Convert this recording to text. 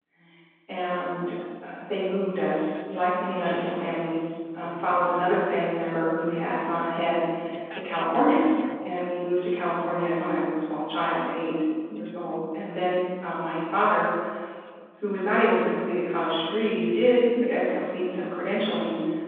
And uh, they moved us, like many Latino families, uh, followed another family member who had gone ahead to California. And we moved to California when I was a small child, eight years old. And then uh, my father, who was not able to complete a college degree did uh, complete some credentialing